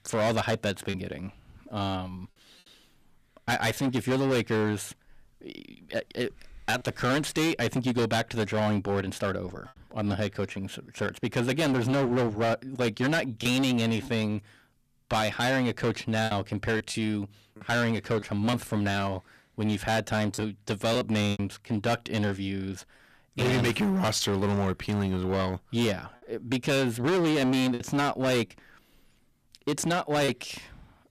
for all the hype that's been getting. Um, I-, I think if you're the Lakers, at the current state, I think you go back to the drawing board and start over on the head coaching search because again, there's no real ru- like you're not gaining anything by hiring a coach now compared to hiring a coach a month from now when you've had time to develop names, conduct interviews, and maybe make your roster a little more appealing as well. Yeah, because really, I mean, it's not like it's not like